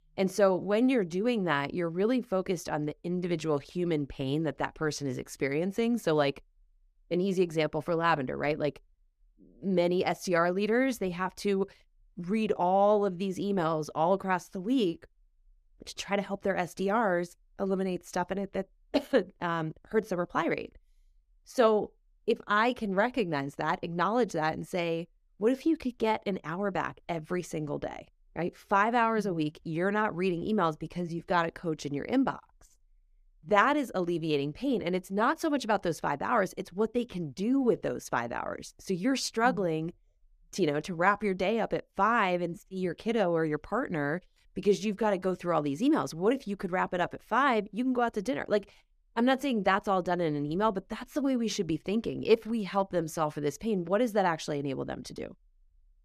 And so when you're doing that, you're really focused on the individual human pain that that person is experiencing. So like an easy example for Lavender, right? Like many SDR leaders, they have to read all of these emails all across the week to try to help their SDRs eliminate stuff in it that um, hurts the reply rate. So- if I can recognize that, acknowledge that and say, what if you could get an hour back every single day? right? five hours a week, you're not reading emails because you've got a coach in your inbox. That is alleviating pain and it's not so much about those five hours, it's what they can do with those five hours. So you're struggling to, you know to wrap your day up at five and see your kiddo or your partner because you've got to go through all these emails. What if you could wrap it up at five, you can go out to dinner like, I'm not saying that's all done in an email, but that's the way we should be thinking. If we help them solve for this pain, what does that actually enable them to do?